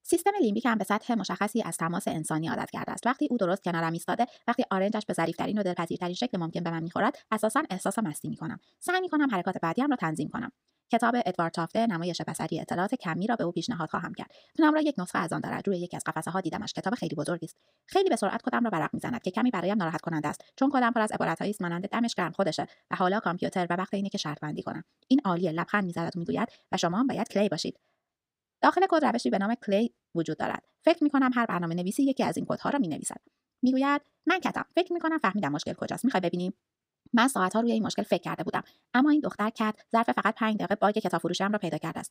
سیستم که هم به سطح مشخصی از تماس انسانی عادت کرده است وقتی او درست کنارم ایستاده وقتی آرنجش به ظریفترین و دلپذیرترین شکل ممکن به من میخورد اساسا احساس مستی میکنم سعی میکنم حرکات بعدی هم را تنظیم کنم کتاب ادوارد تافته نمایش بسری اطلاعات کمی را به او پیشنهاد خواهم کرد پنام را یک نسخه از آن دارد روی یکی از قفسه ها دیدمش کتاب خیلی بزرگی است خیلی به سرعت کدام را ورق زند که کمی برایم ناراحت کننده است چون کدام پر از عبارت است مانند دمش گرم خودشه و حالا کامپیوتر و وقت اینه که شرط بندی کنم این عالی لبخند میزند و میگوید و شما هم باید کلی باشید داخل کد روشی به نام کلی وجود دارد فکر می کنم هر برنامه نویسی یکی از این کودها را می نویسد. می گوید من کتم. فکر می کنم فهمیدم مشکل کجاست. می خواهی ببینیم؟ من ها روی این مشکل فکر کرده بودم. اما این دختر کت ظرف فقط پنج دقیقه باگ کتاب فروشم را پیدا کرده است.